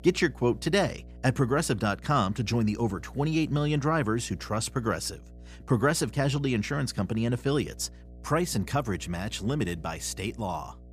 Get your quote today at progressive.com to join the over 28 million drivers who trust Progressive. Progressive Casualty Insurance Company and Affiliates. Price and coverage match limited by state law.